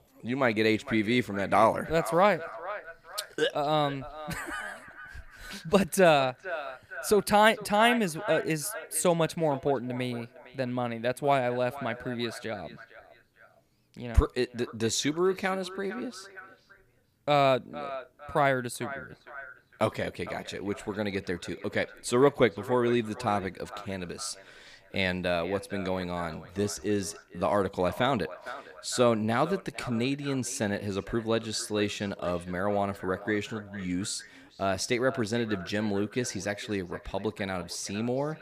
You might get HPV from that dollar. That's right. um but uh so time time is uh, is so much more important to me than money that's why i left my previous job you know does the, the subaru count as previous uh prior to subaru okay okay gotcha which we're gonna get there too okay so real quick before we leave the topic of cannabis and uh what's been going on this is the article i found it so now that the canadian senate has approved legislation of marijuana for recreational use uh, state representative jim lucas he's actually a republican out of seymour